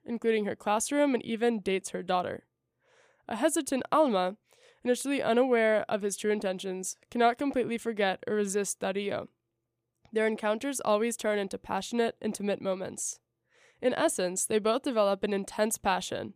including her classroom and even dates her daughter. A hesitant Alma, initially unaware of his true intentions cannot completely forget or resist dario their encounters always turn into passionate intimate moments in essence they both develop an intense passion